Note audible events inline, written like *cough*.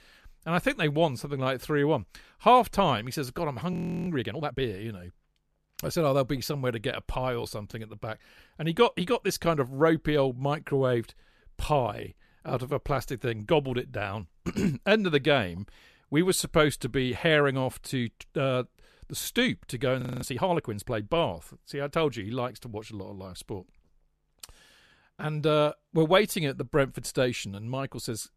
And I think they won something like 3 1. Half time, he says, God, I'm hungry again. All that beer, you know. I said, oh, there'll be somewhere to get a pie or something at the back, and he got he got this kind of ropey old microwaved pie out of a plastic thing, gobbled it down. *clears throat* End of the game, we were supposed to be herring off to uh, the stoop to go and see Harlequins play Bath. See, I told you he likes to watch a lot of live sport. And uh, we're waiting at the Brentford station, and Michael says,